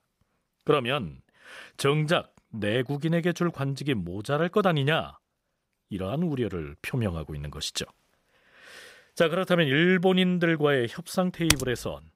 그러면, 정작 내국인에게 줄 관직이 모자랄 것 아니냐? 이러한 우려를 표명하고 있는 것이죠. 자 그렇다면 일본인들과의 협상 테이블에선